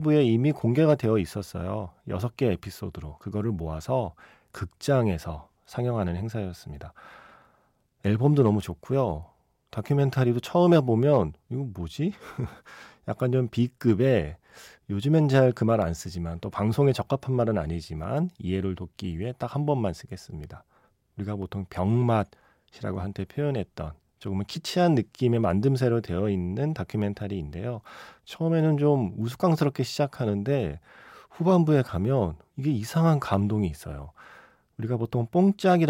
이미 공개가 되어 있었어요. 6개 에피소드로 그거를 모아서 극장에서 상영하는 행사였습니다. 앨범도 너무 좋고요. 다큐멘터리도 처음에 보면 이거 뭐지? 약간 좀 b 급에 요즘엔 잘그말안 쓰지만 또 방송에 적합한 말은 아니지만 이해를 돕기 위해 딱한 번만 쓰겠습니다. 우리가 보통 병맛이라고 한테 표현했던 조금은 키치한 느낌의 만듦새로 되어 있는 다큐멘터리인데요 처음에는 좀 우스꽝스럽게 시작하는데 후반부에 가면 이게 이상한 감동이 있어요 우리가 보통